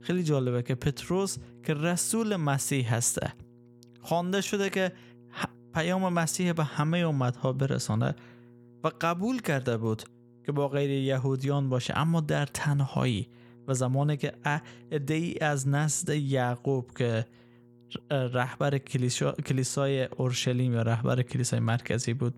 خیلی جالبه که پتروس که رسول مسیح هسته خوانده شده که پیام مسیح به همه اومدها ها برسانه و قبول کرده بود که با غیر یهودیان باشه اما در تنهایی و زمانی که ای از نزد یعقوب که رهبر کلیسا، کلیسای اورشلیم یا رهبر کلیسای مرکزی بود